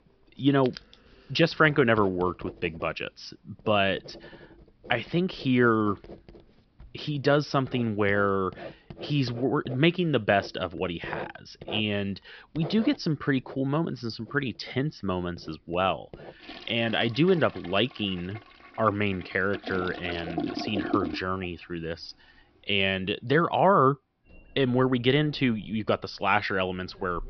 you know, just Franco never worked with big budgets, but I think here he does something where he's w- making the best of what he has. And we do get some pretty cool moments and some pretty tense moments as well. And I do end up liking our main character and seeing her journey through this. And there are, and where we get into, you've got the slasher elements where